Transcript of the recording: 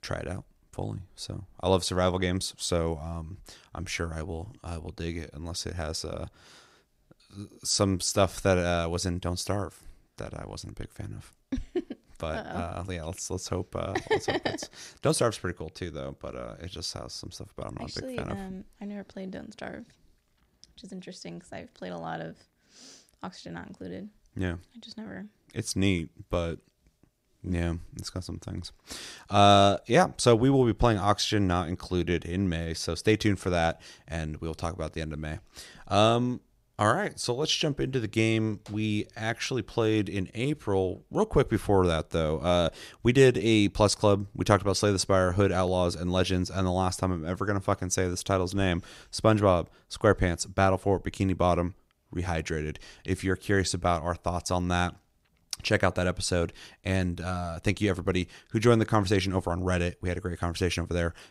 try it out fully so i love survival games so um i'm sure i will i will dig it unless it has uh some stuff that uh, was in don't starve that i wasn't a big fan of but uh yeah let's let's hope, uh, let's hope it's, don't starve is pretty cool too though but uh it just has some stuff but i'm not Actually, a big fan um, of. i never played don't starve which is interesting because i've played a lot of oxygen not included yeah i just never it's neat but yeah it's got some things uh yeah so we will be playing oxygen not included in may so stay tuned for that and we'll talk about the end of may um all right so let's jump into the game we actually played in april real quick before that though uh we did a plus club we talked about slay the spire hood outlaws and legends and the last time i'm ever gonna fucking say this title's name spongebob squarepants battle for bikini bottom Rehydrated. If you're curious about our thoughts on that, check out that episode. And uh, thank you, everybody who joined the conversation over on Reddit. We had a great conversation over there.